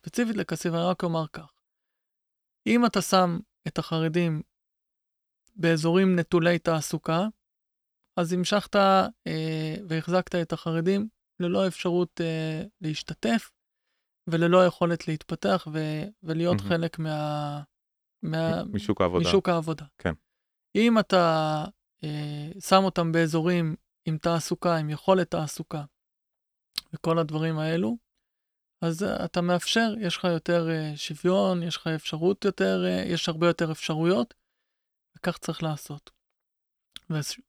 לכסיף, אני רק אומר כך. אם אתה שם את החרדים באזורים נטולי תעסוקה, אז המשכת אה, והחזקת את החרדים ללא אפשרות אה, להשתתף וללא יכולת להתפתח ו- ולהיות mm-hmm. חלק מה... משוק מה... מ- מ- העבודה. משוק העבודה. כן. אם אתה אה, שם אותם באזורים עם תעסוקה, עם יכולת תעסוקה וכל הדברים האלו, אז אתה מאפשר, יש לך יותר אה, שוויון, יש לך אפשרות יותר, אה, יש הרבה יותר אפשרויות, וכך צריך לעשות.